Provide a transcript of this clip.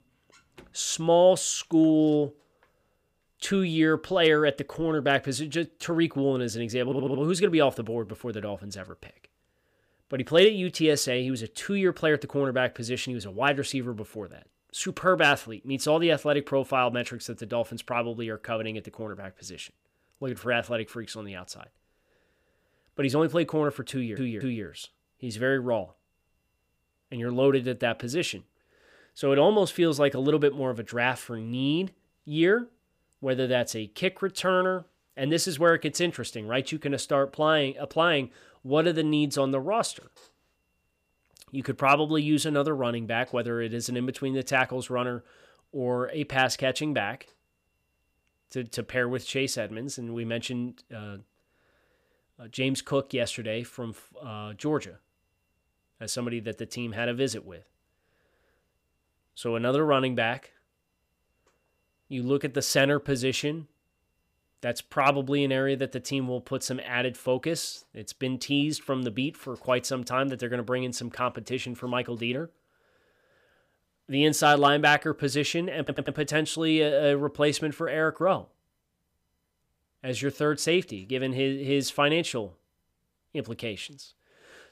small school, two year player at the cornerback position. Just Tariq Woolen is an example who's going to be off the board before the Dolphins ever pick. But he played at UTSA. He was a two year player at the cornerback position, he was a wide receiver before that. Superb athlete meets all the athletic profile metrics that the Dolphins probably are coveting at the cornerback position. Looking for athletic freaks on the outside, but he's only played corner for two years, he's very raw, and you're loaded at that position. So it almost feels like a little bit more of a draft for need year, whether that's a kick returner. And this is where it gets interesting, right? You can start applying, applying what are the needs on the roster. You could probably use another running back, whether it is an in between the tackles runner or a pass catching back to, to pair with Chase Edmonds. And we mentioned uh, uh, James Cook yesterday from uh, Georgia as somebody that the team had a visit with. So another running back. You look at the center position. That's probably an area that the team will put some added focus. It's been teased from the beat for quite some time that they're going to bring in some competition for Michael Dieter. The inside linebacker position and potentially a replacement for Eric Rowe as your third safety, given his, his financial implications.